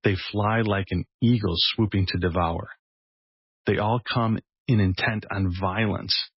they fly like an eagle swooping to devour. They all come in intent on violence.